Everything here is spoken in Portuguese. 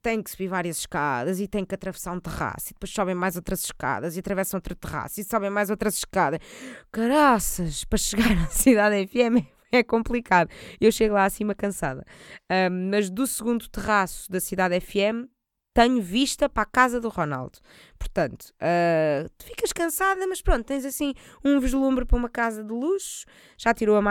Tem que subir várias escadas e tem que atravessar um terraço e depois sobem mais outras escadas e atravessam outro terraço e sobem mais outras escadas. Graças! Para chegar à Cidade FM é complicado. Eu chego lá acima assim cansada. Um, mas do segundo terraço da Cidade FM... Tenho vista para a casa do Ronaldo. Portanto, uh, tu ficas cansada, mas pronto, tens assim um vislumbre para uma casa de luxo. Já tirou a